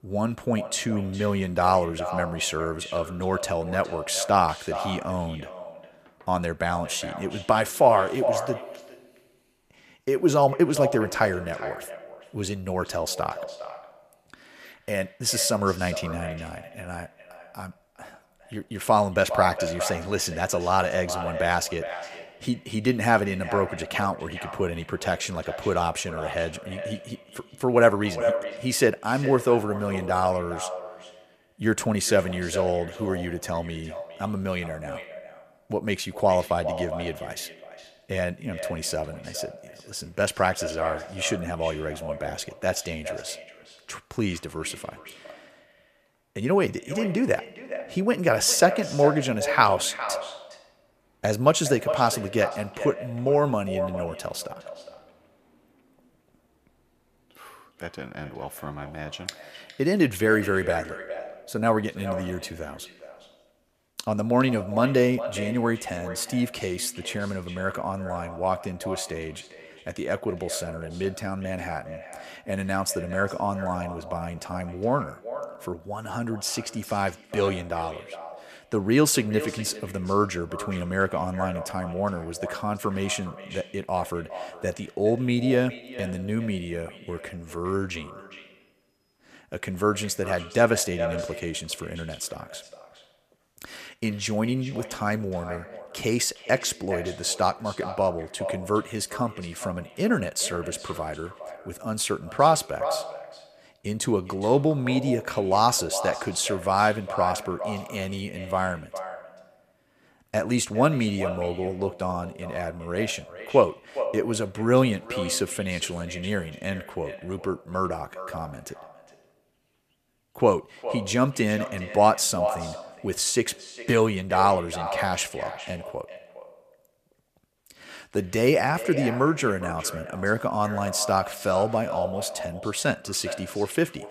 1.2 million dollars of memory serves of nortel network stock that he owned on their balance sheet it was by far it was the it was all. It was like their entire net worth it was in NorTel stock, and this is summer of 1999. And I, I'm, you're, you're following best practice. You're saying, listen, that's a lot of eggs in one basket. He he didn't have it in a brokerage account where he could put any protection, like a put option or a hedge. He, he, he, for, for whatever reason he he said, I'm worth over a million dollars. You're 27 years old. Who are you to tell me I'm a millionaire now? What makes you qualified to give me advice? and you know, i'm 27 and i said listen best practices are you shouldn't have all your eggs in one basket that's dangerous please diversify and you know what he, did? he didn't do that he went and got a second mortgage on his house to, as much as they could possibly get and put more money into nortel stock that didn't end well for him i imagine it ended very very badly so now we're getting into the year 2000 on the morning of Monday, January 10, Steve Case, the chairman of America Online, walked into a stage at the Equitable Center in Midtown Manhattan and announced that America Online was buying Time Warner for $165 billion. The real significance of the merger between America Online and Time Warner was the confirmation that it offered that the old media and the new media were converging, a convergence that had devastating implications for internet stocks. In joining with Time Warner, Case exploited the stock market bubble to convert his company from an internet service provider with uncertain prospects into a global media colossus that could survive and prosper in any environment. At least one media mogul looked on in admiration. Quote, it was a brilliant piece of financial engineering, end quote, Rupert Murdoch commented. Quote, he jumped in and bought something. With six billion dollars in cash flow. End quote. The day after the merger announcement, America Online stock fell by almost 10 percent to